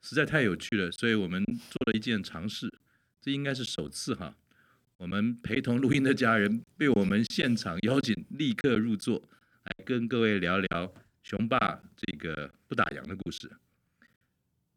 实在太有趣了，所以我们做了一件尝试，这应该是首次哈。我们陪同录音的家人被我们现场邀请，立刻入座。来跟各位聊聊熊爸这个不打烊的故事